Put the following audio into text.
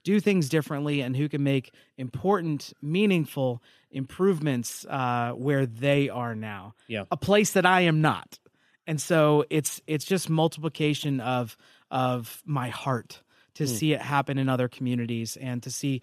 do things differently and who can make important meaningful improvements uh, where they are now yeah. a place that i am not and so it's it's just multiplication of of my heart to see it happen in other communities and to see